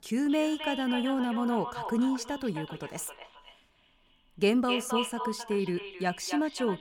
救命イカダのようなものを確認したということです。現場を捜索している屋久島町